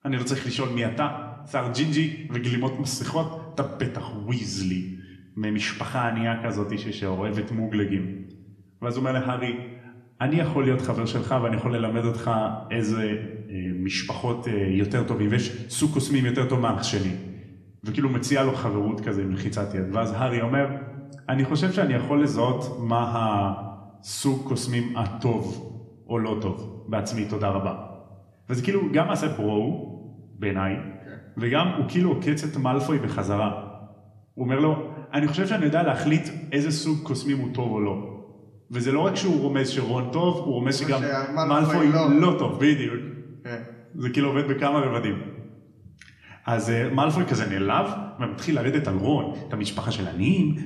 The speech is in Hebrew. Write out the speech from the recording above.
אני לא צריך לשאול מי אתה, שר ג'ינג'י וגלימות מסכות? אתה בטח וויזלי ממשפחה ענייה כזאת שאוהבת מוגלגים. ואז הוא אומר להארי, אני יכול להיות חבר שלך ואני יכול ללמד אותך איזה אה, משפחות אה, יותר טובים ויש סוג קוסמים יותר טוב מאחשני. וכאילו מציע לו חברות כזה עם לחיצת יד. ואז הארי אומר, אני חושב שאני יכול לזהות מה הסוג קוסמים הטוב או לא טוב בעצמי, תודה רבה. וזה כאילו גם עשה ברו בעיניי okay. וגם הוא כאילו עוקץ את מאלפוי בחזרה. הוא אומר לו אני חושב שאני יודע להחליט איזה סוג קוסמים הוא טוב או לא. וזה לא רק שהוא רומז שרון טוב הוא רומז הוא שגם מאלפוי לא. לא טוב בדיוק okay. זה כאילו עובד בכמה רבדים. אז uh, מאלפוי כזה נעלב ומתחיל לרדת על רון את המשפחה של עניים